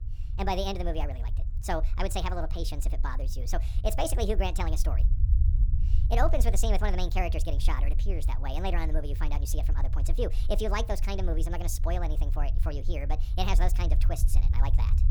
And by the end of the movie, I really liked it. So I would say have a little patience if it bothers you. So it's basically Hugh Grant telling a story. It opens with a scene with one of the main characters getting shot, or it appears that way, and later on in the movie, you find out and you see it from other points of view. If you like those kind of movies, I'm not going to spoil anything for it, for you here, but it has those kinds of twists in it, and I like that.